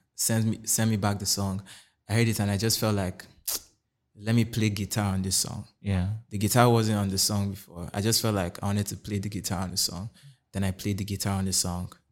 sent me sent me back the song I heard it and I just felt like let me play guitar on this song. Yeah. The guitar wasn't on the song before. I just felt like I wanted to play the guitar on the song. Then I played the guitar on the song.